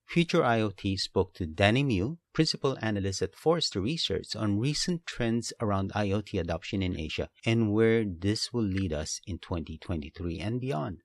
Future IoT spoke to Danny Mew, principal analyst at Forrester Research on recent trends around IoT adoption in Asia and where this will lead us in 2023 and beyond.